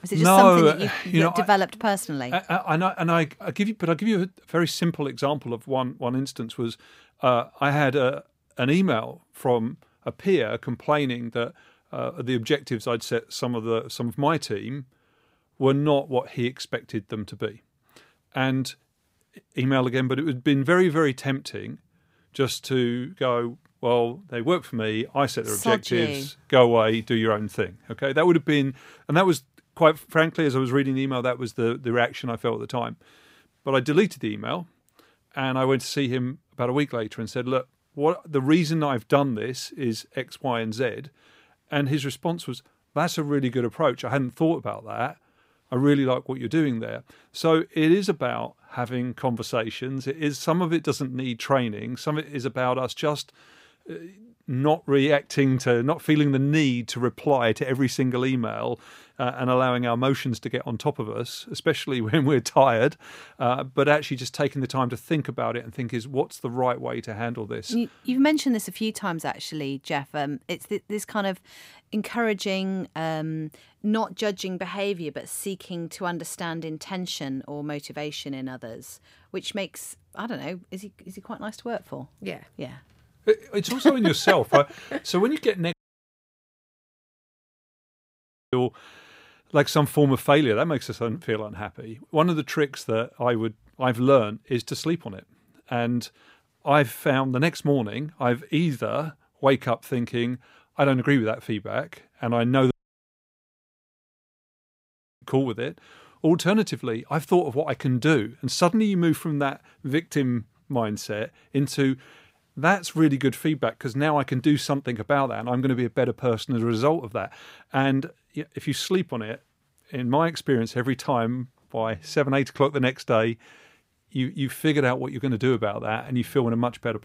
is it just no, something that you've you developed I, personally I, I, and, I, and I, I give you but i'll give you a very simple example of one one instance was uh, i had a, an email from a peer complaining that uh, the objectives i'd set some of the some of my team were not what he expected them to be and email again but it would have been very very tempting just to go well, they work for me. I set their Such objectives. Me. Go away, do your own thing. Okay. That would have been and that was quite frankly, as I was reading the email, that was the, the reaction I felt at the time. But I deleted the email and I went to see him about a week later and said, Look, what the reason I've done this is X, Y, and Z and his response was, well, That's a really good approach. I hadn't thought about that. I really like what you're doing there. So it is about having conversations. It is some of it doesn't need training. Some of it is about us just not reacting to not feeling the need to reply to every single email uh, and allowing our emotions to get on top of us especially when we're tired uh, but actually just taking the time to think about it and think is what's the right way to handle this you, you've mentioned this a few times actually Jeff um, it's th- this kind of encouraging um, not judging behavior but seeking to understand intention or motivation in others which makes I don't know is he is he quite nice to work for yeah yeah. It's also in yourself. So when you get negative feel like some form of failure, that makes us feel unhappy. One of the tricks that I would I've learned is to sleep on it, and I've found the next morning I've either wake up thinking I don't agree with that feedback and I know the cool with it. Alternatively, I've thought of what I can do, and suddenly you move from that victim mindset into. That's really good feedback because now I can do something about that and I'm going to be a better person as a result of that. And if you sleep on it, in my experience, every time by 7, 8 o'clock the next day, you, you've figured out what you're going to do about that and you feel in a much better